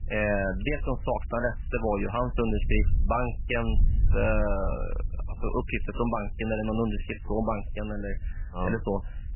Eh, det som saknades, det var ju hans underskrift, bankens, eh, alltså uppgifter från banken eller någon underskrift från banken eller, ja. eller så.